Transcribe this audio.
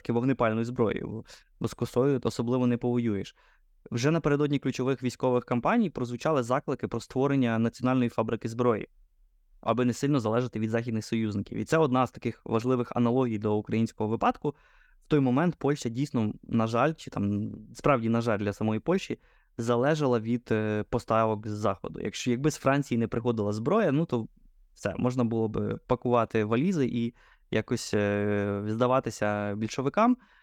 вогнепальною зброєю. Бо, бо з косою особливо не повоюєш. Вже напередодні ключових військових кампаній прозвучали заклики про створення національної фабрики зброї, аби не сильно залежати від західних союзників. І це одна з таких важливих аналогій до українського випадку. В той момент Польща дійсно, на жаль, чи там справді, на жаль, для самої Польщі, залежала від поставок з заходу. Якщо якби з Франції не приходила зброя, ну то все, можна було б пакувати валізи і. Якось здаватися більшовикам.